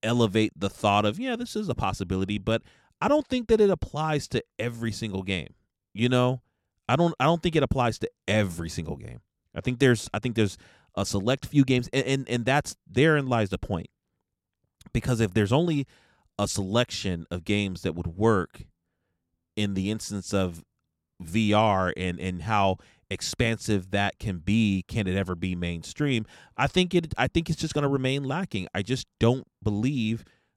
elevate the thought of yeah, this is a possibility. But I don't think that it applies to every single game. You know, I don't. I don't think it applies to every single game. I think there's. I think there's a select few games, and and, and that's therein lies the point, because if there's only a selection of games that would work. In the instance of VR and, and how expansive that can be, can it ever be mainstream? I think it. I think it's just going to remain lacking. I just don't believe